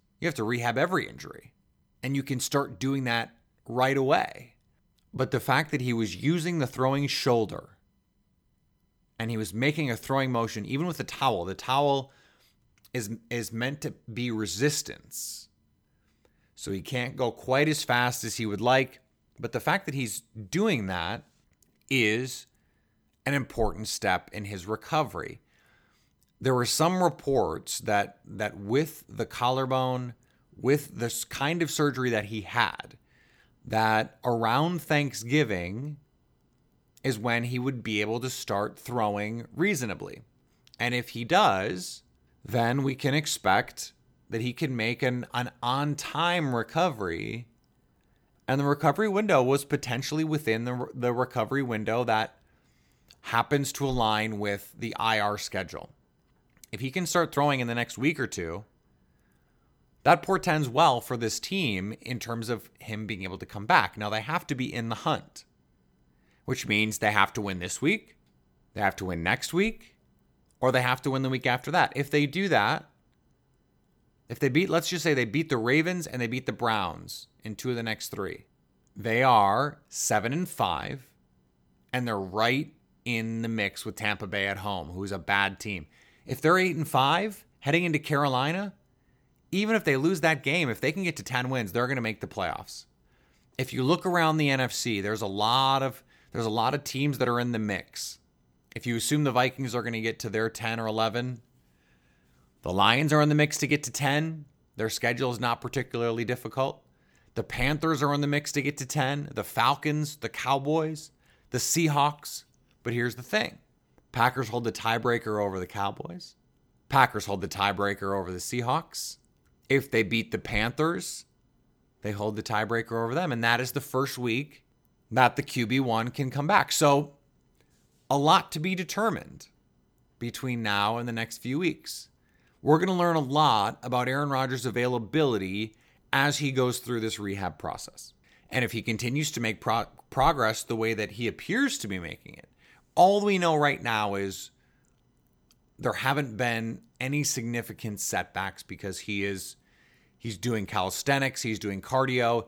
You have to rehab every injury, and you can start doing that right away." But the fact that he was using the throwing shoulder and he was making a throwing motion, even with the towel, the towel. Is, is meant to be resistance. So he can't go quite as fast as he would like. but the fact that he's doing that is an important step in his recovery. There were some reports that that with the collarbone, with this kind of surgery that he had, that around Thanksgiving is when he would be able to start throwing reasonably. And if he does, then we can expect that he can make an, an on time recovery. And the recovery window was potentially within the, the recovery window that happens to align with the IR schedule. If he can start throwing in the next week or two, that portends well for this team in terms of him being able to come back. Now they have to be in the hunt, which means they have to win this week, they have to win next week or they have to win the week after that. If they do that, if they beat let's just say they beat the Ravens and they beat the Browns in two of the next three, they are 7 and 5 and they're right in the mix with Tampa Bay at home, who is a bad team. If they're 8 and 5 heading into Carolina, even if they lose that game, if they can get to 10 wins, they're going to make the playoffs. If you look around the NFC, there's a lot of there's a lot of teams that are in the mix. If you assume the Vikings are going to get to their 10 or 11, the Lions are in the mix to get to 10. Their schedule is not particularly difficult. The Panthers are in the mix to get to 10. The Falcons, the Cowboys, the Seahawks. But here's the thing Packers hold the tiebreaker over the Cowboys. Packers hold the tiebreaker over the Seahawks. If they beat the Panthers, they hold the tiebreaker over them. And that is the first week that the QB1 can come back. So, a lot to be determined between now and the next few weeks. We're going to learn a lot about Aaron Rodgers' availability as he goes through this rehab process. And if he continues to make pro- progress the way that he appears to be making it, all we know right now is there haven't been any significant setbacks because he is he's doing calisthenics, he's doing cardio,